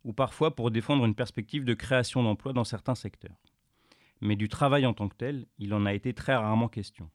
ou parfois pour défendre une perspective de création d'emplois dans certains secteurs. Mais du travail en tant que tel, il en a été très rarement question.